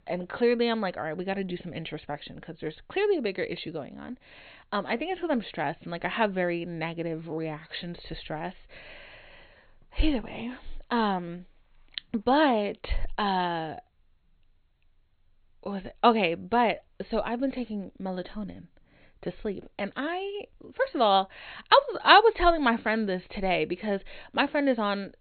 And clearly I'm like, "All right, we got to do some introspection because there's clearly a bigger issue going on." Um I think it's cuz I'm stressed and like I have very negative reactions to stress. Either way, um but uh what was it? Okay, but so I've been taking melatonin to sleep and I first of all, I was I was telling my friend this today because my friend is on